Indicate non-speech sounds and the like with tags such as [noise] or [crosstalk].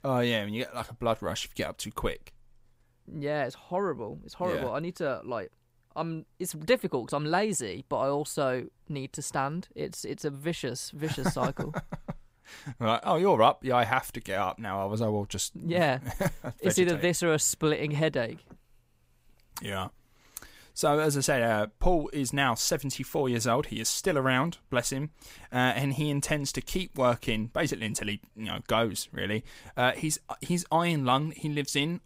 Oh yeah, when you get like a blood rush if you get up too quick. Yeah, it's horrible. It's horrible. Yeah. I need to like I'm it's difficult cuz I'm lazy, but I also need to stand. It's it's a vicious vicious cycle. [laughs] Like, oh you're up yeah i have to get up now i was i will just yeah [laughs] it's either this or a splitting headache yeah so as i said uh, paul is now 74 years old he is still around bless him uh, and he intends to keep working basically until he you know goes really uh his, his iron lung he lives in